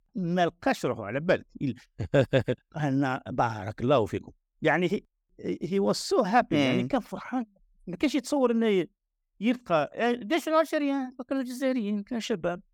ما لقاش روحو على بالك انا بارك الله فيكم يعني هي واز سو هابي يعني كان فرحان ما كانش يتصور انه يلقى ديش شريان فكر الجزائريين كان شباب